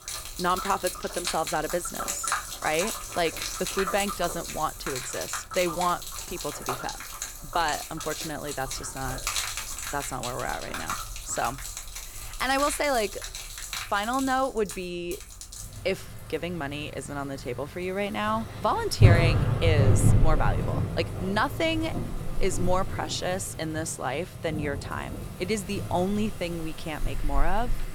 nonprofits put themselves out of business, right? Like the food bank doesn't want to exist. They want people to be fed, but unfortunately, that's just not that's not where we're at right now. So, and I will say, like, final note would be. If giving money isn't on the table for you right now, volunteering is more valuable. Like nothing is more precious in this life than your time. It is the only thing we can't make more of.